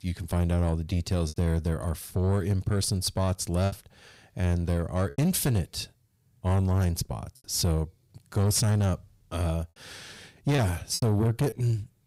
you can find out all the details there. There are four in person spots left and there are infinite online spots. So go sign up. Uh, yeah. So we're getting